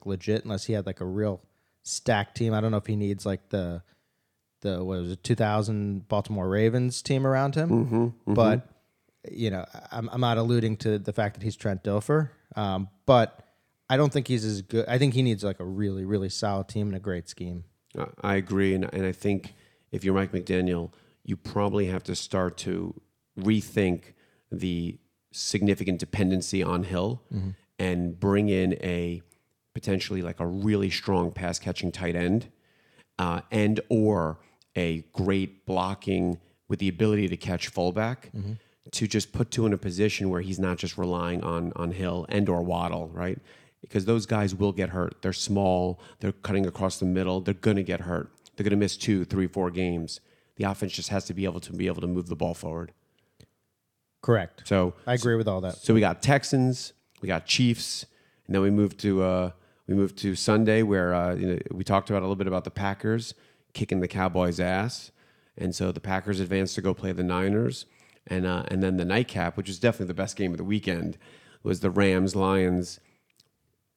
legit unless he had like a real stacked team. I don't know if he needs like the the what was two thousand Baltimore Ravens team around him. Mm-hmm, mm-hmm. But you know, I'm I'm not alluding to the fact that he's Trent Dilfer, um, but. I don't think he's as good. I think he needs like a really, really solid team and a great scheme. I agree. And, and I think if you're Mike McDaniel, you probably have to start to rethink the significant dependency on Hill mm-hmm. and bring in a potentially like a really strong pass catching tight end uh, and or a great blocking with the ability to catch fullback mm-hmm. to just put two in a position where he's not just relying on, on Hill and or Waddle, right? because those guys will get hurt they're small they're cutting across the middle they're going to get hurt they're going to miss two three four games the offense just has to be able to be able to move the ball forward correct so i agree so, with all that so we got texans we got chiefs and then we moved to, uh, we moved to sunday where uh, you know, we talked about a little bit about the packers kicking the cowboys ass and so the packers advanced to go play the niners and, uh, and then the nightcap which was definitely the best game of the weekend was the rams lions